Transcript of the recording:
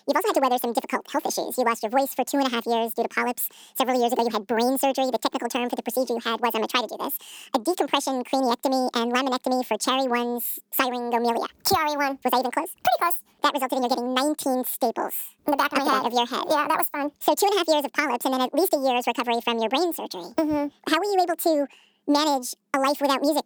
you've also had to weather some difficult health issues. You lost your voice for two and a half years due to polyps several years ago. You had brain surgery. The technical term for the procedure you had was I'm going to try to do this: a decompression craniectomy and laminectomy for Cherry One's syringomyelia. Chiari One. Was I even close? Pretty close. That resulted in you getting nineteen staples in the back of up my the head, back of your head. Yeah, that was fun. So, two and a half years of polyps, and then at least a year's recovery from your brain surgery. Mm-hmm. How were you able to manage a life without music